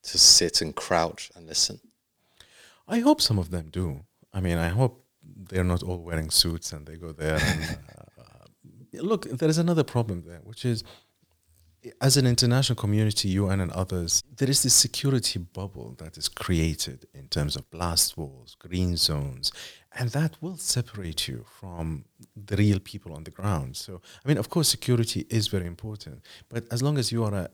to sit and crouch and listen? i hope some of them do. i mean, i hope they're not all wearing suits and they go there. And, uh, Look, there is another problem there, which is, as an international community, UN and others, there is this security bubble that is created in terms of blast walls, green zones, and that will separate you from the real people on the ground. So, I mean, of course, security is very important, but as long as you are a,